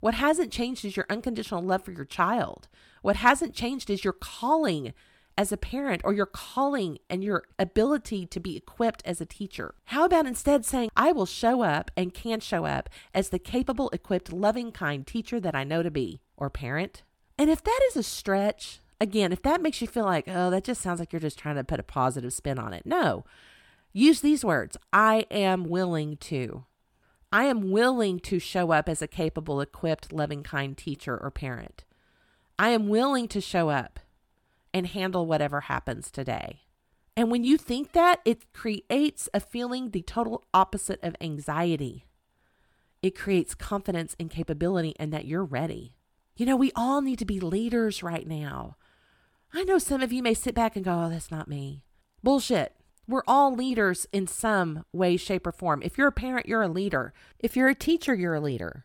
What hasn't changed is your unconditional love for your child, what hasn't changed is your calling. As a parent, or your calling and your ability to be equipped as a teacher. How about instead saying, I will show up and can show up as the capable, equipped, loving, kind teacher that I know to be or parent? And if that is a stretch, again, if that makes you feel like, oh, that just sounds like you're just trying to put a positive spin on it, no. Use these words I am willing to. I am willing to show up as a capable, equipped, loving, kind teacher or parent. I am willing to show up. And handle whatever happens today, and when you think that it creates a feeling the total opposite of anxiety, it creates confidence and capability, and that you're ready. You know, we all need to be leaders right now. I know some of you may sit back and go, Oh, that's not me. Bullshit, we're all leaders in some way, shape, or form. If you're a parent, you're a leader, if you're a teacher, you're a leader,